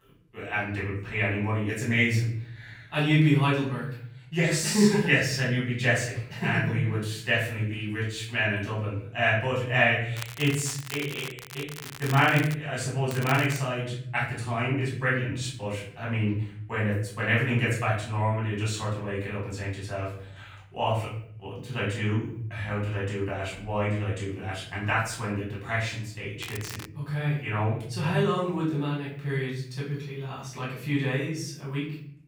and they would pay any money. It's amazing. And you'd be Heidelberg. Yes, yes. And you'd be Jesse. And we would definitely be rich men in Dublin. Uh, but uh, it's it, it, it, the manic. I suppose the manic side at the time is brilliant. But I mean, when it's when everything gets back to normal, you just sort of wake it up and say to yourself, what. What did I do? How did I do that? Why did I do that? And that's when the depression stage hits in. Okay. You know? So, how long would the manic period typically last? Like a few days, a week?